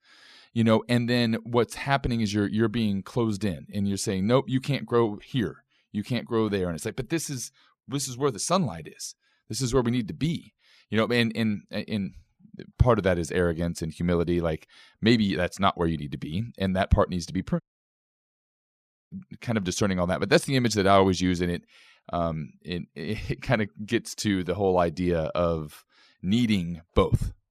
you know, and then what's happening is you're you're being closed in and you're saying, nope, you can't grow here, you can't grow there and it's like, but this is this is where the sunlight is. this is where we need to be you know and and and part of that is arrogance and humility like maybe that's not where you need to be and that part needs to be pruned like kind of discerning all that but that's the image that i always use and it um it, it kind of gets to the whole idea of needing both